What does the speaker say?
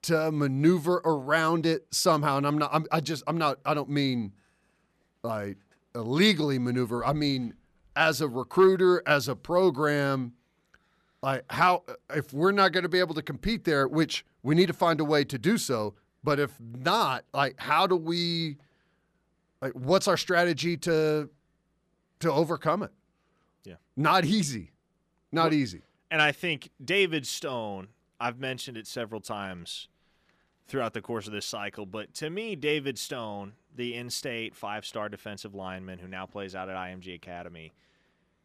To maneuver around it somehow, and I'm not—I I'm, just—I'm not—I don't mean, like, illegally maneuver. I mean, as a recruiter, as a program, like, how if we're not going to be able to compete there, which we need to find a way to do so. But if not, like, how do we, like, what's our strategy to, to overcome it? Yeah. Not easy. Not well, easy. And I think David Stone—I've mentioned it several times. Throughout the course of this cycle, but to me, David Stone, the in state five star defensive lineman who now plays out at IMG Academy,